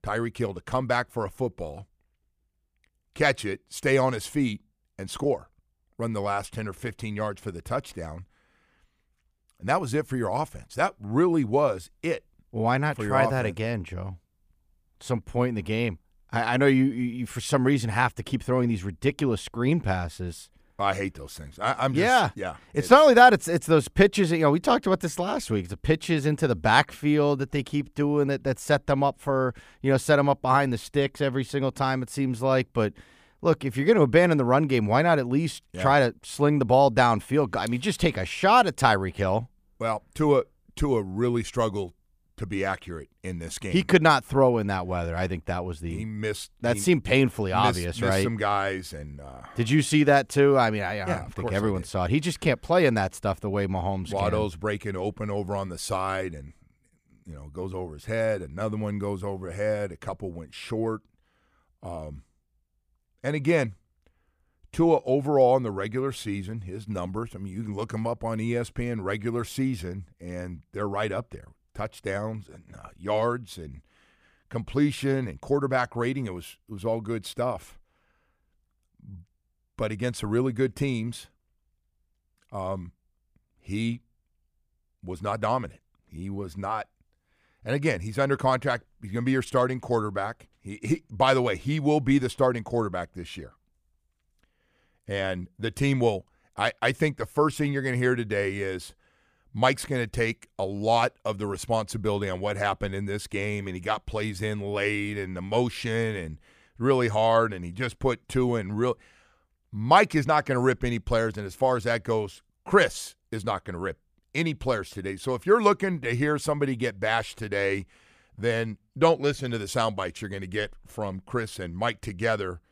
Tyree Kill, to come back for a football, catch it, stay on his feet, and score, run the last ten or fifteen yards for the touchdown. And that was it for your offense. That really was it. Why not for try your that offense. again, Joe? Some point in the game, I, I know you, you. You for some reason have to keep throwing these ridiculous screen passes. I hate those things. I am just yeah. yeah. It's it, not only that it's it's those pitches that you know we talked about this last week. The pitches into the backfield that they keep doing that that set them up for, you know, set them up behind the sticks every single time it seems like, but look, if you're going to abandon the run game, why not at least yeah. try to sling the ball downfield? I mean, just take a shot at Tyreek Hill. Well, to a to a really struggle to be accurate in this game, he could not throw in that weather. I think that was the he missed. That he seemed painfully obvious, missed, right? Missed some guys and uh, did you see that too? I mean, I, I yeah, think everyone I saw it. He just can't play in that stuff the way Mahomes. Waddles breaking open over on the side and you know goes over his head. Another one goes overhead. A couple went short. Um, and again, Tua overall in the regular season, his numbers. I mean, you can look them up on ESPN regular season, and they're right up there. Touchdowns and uh, yards and completion and quarterback rating—it was—it was all good stuff. But against the really good teams, um, he was not dominant. He was not, and again, he's under contract. He's going to be your starting quarterback. He, he by the way, he will be the starting quarterback this year. And the team will i, I think the first thing you're going to hear today is. Mike's going to take a lot of the responsibility on what happened in this game. And he got plays in late and the motion and really hard. And he just put two in real. Mike is not going to rip any players. And as far as that goes, Chris is not going to rip any players today. So if you're looking to hear somebody get bashed today, then don't listen to the sound bites you're going to get from Chris and Mike together.